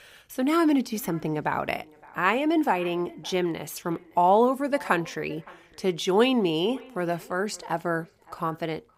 So now I'm going to do something about it. I am inviting gymnasts from all over the country to join me for the first ever. Confident